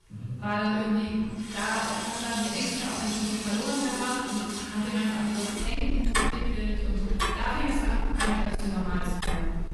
war dann irgendwie da, ich habe da die Ängste auch dann schon so verloren gehabt und hatte ein ganz anderes Denken entwickelt und da fing es an, eigentlich alles so normal zu werden.